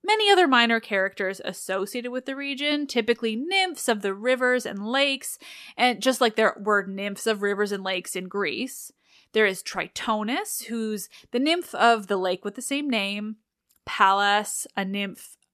Many other minor characters associated with the region, typically nymphs of the rivers and lakes, and just like there were nymphs of rivers and lakes in Greece. There is Tritonus, who's the nymph of the lake with the same name, Pallas, a nymph